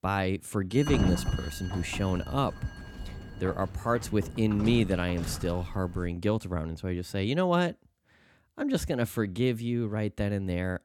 by forgiving this person who's shown up, there are parts within me that I am still harboring guilt around. And so I just say, you know what? I'm just gonna forgive you right then and there